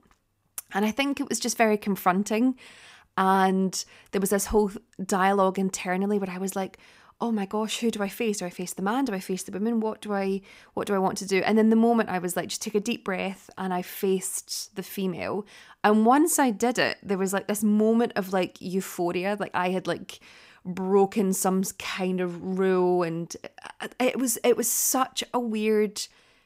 And I think it was just very confronting. And there was this whole dialogue internally, but I was like, Oh my gosh, who do I face? Do I face the man? Do I face the woman? What do I what do I want to do? And then the moment I was like just take a deep breath and I faced the female. And once I did it, there was like this moment of like euphoria, like I had like broken some kind of rule and it was it was such a weird